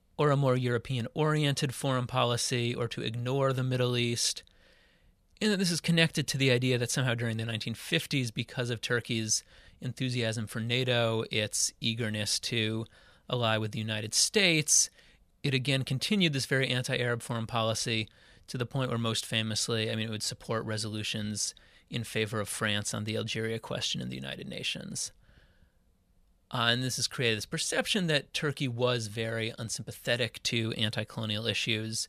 or a more European oriented foreign policy or to ignore the Middle East. And that this is connected to the idea that somehow during the 1950s, because of Turkey's enthusiasm for NATO, its eagerness to ally with the United States, it again continued this very anti Arab foreign policy to the point where, most famously, I mean, it would support resolutions. In favor of France on the Algeria question in the United Nations. Uh, and this has created this perception that Turkey was very unsympathetic to anti colonial issues